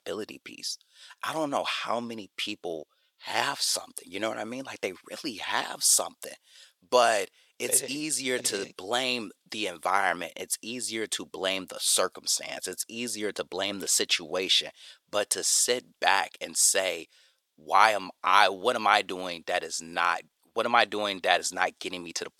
piece. I don't know how many people have something, you know what I mean? Like they really have something. But it's easier to blame the environment it's easier to blame the circumstance it's easier to blame the situation but to sit back and say why am i what am i doing that is not what am i doing that is not getting me to the